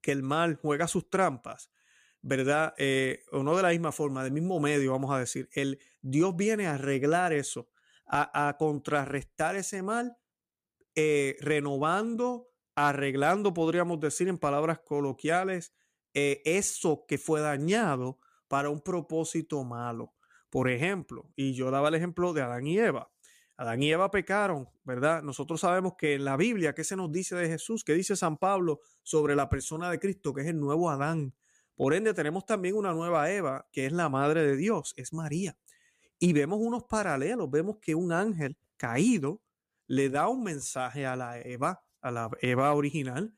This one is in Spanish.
que el mal juega sus trampas, verdad, eh, o no de la misma forma, del mismo medio, vamos a decir, el Dios viene a arreglar eso, a, a contrarrestar ese mal, eh, renovando, arreglando, podríamos decir en palabras coloquiales, eh, eso que fue dañado para un propósito malo, por ejemplo, y yo daba el ejemplo de Adán y Eva. Adán y Eva pecaron, ¿verdad? Nosotros sabemos que en la Biblia, ¿qué se nos dice de Jesús? ¿Qué dice San Pablo sobre la persona de Cristo, que es el nuevo Adán? Por ende tenemos también una nueva Eva, que es la madre de Dios, es María. Y vemos unos paralelos, vemos que un ángel caído le da un mensaje a la Eva, a la Eva original,